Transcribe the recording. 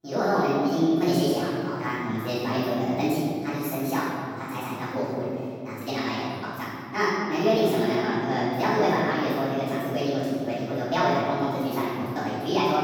你如果说我们已经婚前协议写好了哦，当然我们直接去法院做一个登记，它就是生效了哦，它财产就要过户了，那直接拿到一个保障。那能约定什么呢？啊、哦，那个只要不违反法律的，说这个强制规定或禁止规定，或者说不要违反公共秩序、善良风俗都可以。举例来说